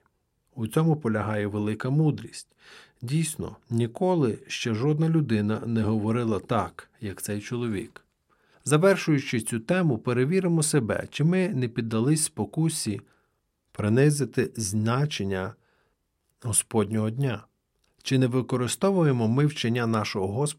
У цьому полягає велика мудрість. Дійсно, ніколи ще жодна людина не говорила так, як цей чоловік. Завершуючи цю тему, перевіримо себе, чи ми не піддались спокусі принизити значення Господнього дня, чи не використовуємо ми вчення нашого